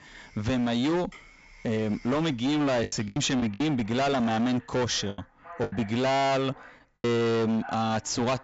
והם היו... לא מגיעים להישגים שהם מגיעים בגלל המאמן כושר, או בגלל הם,